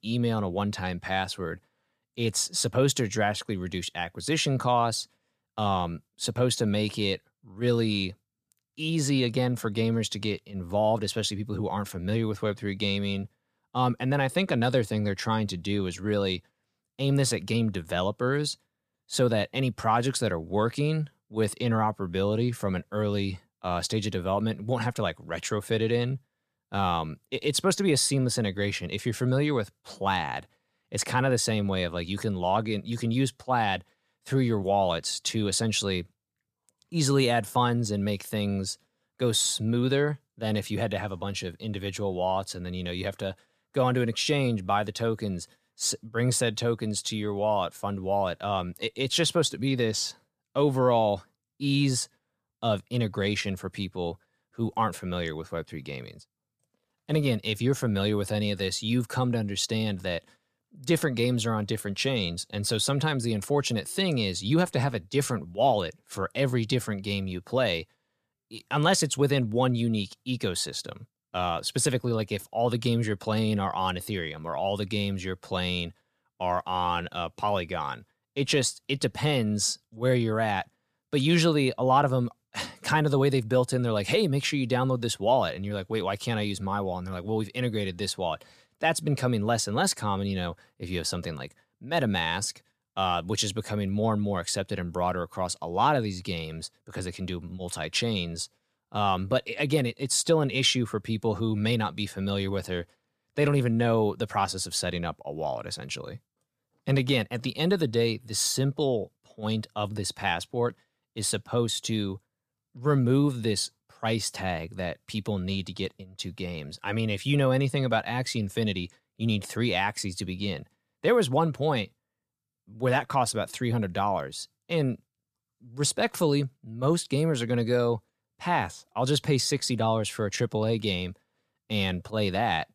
email and a one time password. It's supposed to drastically reduce acquisition costs, um, supposed to make it really easy again for gamers to get involved, especially people who aren't familiar with Web3 gaming. Um, and then I think another thing they're trying to do is really aim this at game developers so that any projects that are working with interoperability from an early uh, stage of development won't have to like retrofit it in. Um, it's supposed to be a seamless integration. If you're familiar with Plaid, it's kind of the same way of like you can log in, you can use Plaid through your wallets to essentially easily add funds and make things go smoother than if you had to have a bunch of individual wallets and then you know you have to go onto an exchange, buy the tokens, bring said tokens to your wallet, fund wallet. Um, it's just supposed to be this overall ease of integration for people who aren't familiar with Web three gamings and again if you're familiar with any of this you've come to understand that different games are on different chains and so sometimes the unfortunate thing is you have to have a different wallet for every different game you play unless it's within one unique ecosystem uh, specifically like if all the games you're playing are on ethereum or all the games you're playing are on a polygon it just it depends where you're at but usually a lot of them kind of the way they've built in they're like hey make sure you download this wallet and you're like wait why can't i use my wallet and they're like well we've integrated this wallet that's becoming less and less common you know if you have something like metamask uh, which is becoming more and more accepted and broader across a lot of these games because it can do multi-chains um, but again it, it's still an issue for people who may not be familiar with her they don't even know the process of setting up a wallet essentially and again at the end of the day the simple point of this passport is supposed to Remove this price tag that people need to get into games. I mean, if you know anything about Axie Infinity, you need three axes to begin. There was one point where that cost about $300. And respectfully, most gamers are going to go, pass. I'll just pay $60 for a AAA game and play that,